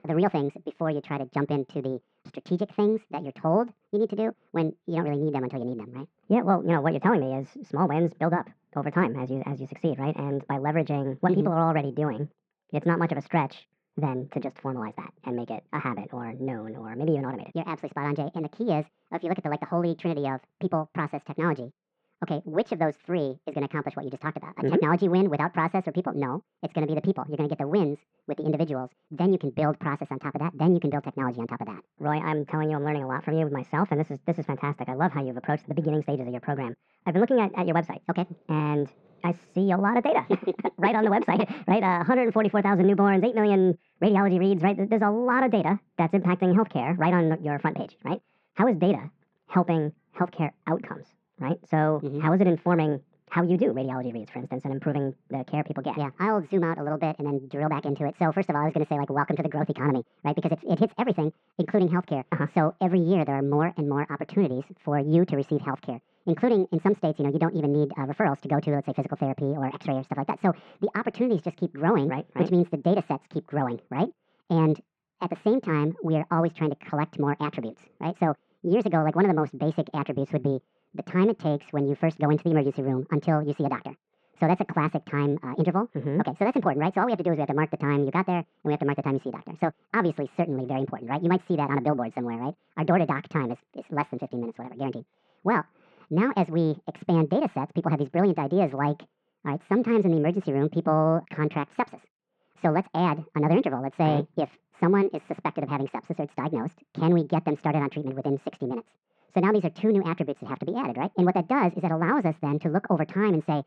the real things before you try to jump into the strategic things that you're told you need to do when you don't really need them until you need them right yeah well you know what you're telling me is small wins build up over time, as you, as you succeed, right? And by leveraging what mm-hmm. people are already doing, it's not much of a stretch then to just formalize that and make it a habit or known or maybe even automated. You're absolutely spot on, Jay. And the key is if you look at the, like, the holy trinity of people, process, technology, okay, which of those three is going to accomplish what you just talked about? A mm-hmm. technology win without process or people? No, it's going to be the people. You're going to get the wins with the individuals then you can build process on top of that then you can build technology on top of that roy i'm telling you i'm learning a lot from you myself and this is this is fantastic i love how you've approached the beginning stages of your program i've been looking at, at your website okay and i see a lot of data right on the website right uh, 144000 newborns 8 million radiology reads right there's a lot of data that's impacting healthcare right on your front page right how is data helping healthcare outcomes right so mm-hmm. how is it informing how you do radiology reads for instance and improving the care people get yeah i'll zoom out a little bit and then drill back into it so first of all i was going to say like welcome to the growth economy right because it it hits everything including healthcare uh-huh. so every year there are more and more opportunities for you to receive healthcare including in some states you know you don't even need uh, referrals to go to let's say physical therapy or x-ray or stuff like that so the opportunities just keep growing right, right. which means the data sets keep growing right and at the same time we are always trying to collect more attributes right so years ago like one of the most basic attributes would be the time it takes when you first go into the emergency room until you see a doctor, so that's a classic time uh, interval. Mm-hmm. Okay, so that's important, right? So all we have to do is we have to mark the time you got there and we have to mark the time you see a doctor. So obviously, certainly, very important, right? You might see that on a billboard somewhere, right? Our door to doc time is is less than fifteen minutes, whatever, guaranteed. Well, now as we expand data sets, people have these brilliant ideas like. All right, sometimes in the emergency room, people contract sepsis. So let's add another interval. Let's say right. if someone is suspected of having sepsis or it's diagnosed, can we get them started on treatment within 60 minutes? So now these are two new attributes that have to be added, right? And what that does is that allows us then to look over time and say,